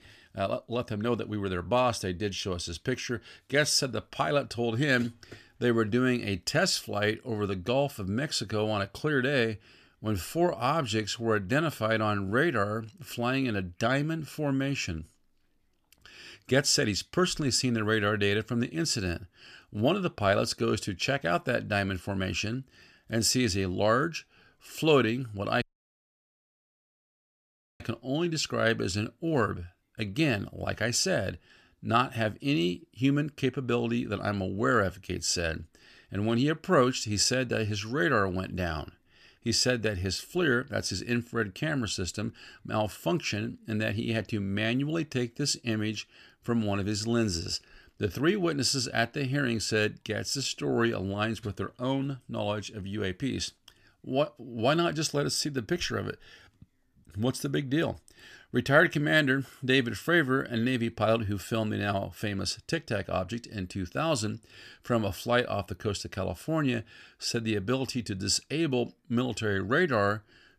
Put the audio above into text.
let them know that we were their boss they did show us his picture get said the pilot told him they were doing a test flight over the Gulf of Mexico on a clear day when four objects were identified on radar flying in a diamond formation. Getz said he's personally seen the radar data from the incident. One of the pilots goes to check out that diamond formation and sees a large, floating, what I can only describe as an orb. Again, like I said, not have any human capability that I'm aware of, Getz said. And when he approached, he said that his radar went down. He said that his FLIR, that's his infrared camera system, malfunctioned and that he had to manually take this image from one of his lenses. The three witnesses at the hearing said Gats' story aligns with their own knowledge of UAPs. Why not just let us see the picture of it? What's the big deal? Retired Commander David Fraver, a Navy pilot who filmed the now famous Tic Tac object in 2000 from a flight off the coast of California, said the ability to disable military radar